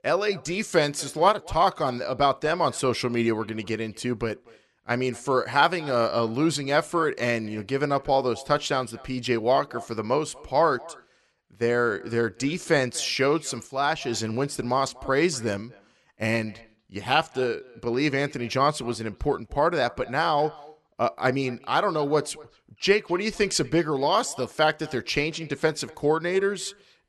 LA defense, there's a lot of talk on about them on social media we're going to get into. But I mean, for having a, a losing effort and you know giving up all those touchdowns to P.J. Walker, for the most part, their their defense showed some flashes, and Winston Moss praised them. And you have to believe Anthony Johnson was an important part of that. But now, uh, I mean, I don't know what's Jake. What do you think's a bigger loss: the fact that they're changing defensive coordinators